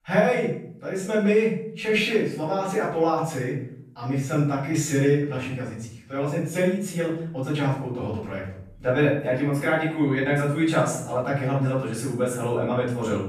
hej, tady jsme my, Češi, Slováci a Poláci, a my chceme taky Siri v našich jazycích. To je vlastně celý cíl od začátku tohoto projektu. Davide, já ti moc krát děkuji jednak za tvůj čas, ale taky hlavně za to, že si vůbec Hello Emma vytvořil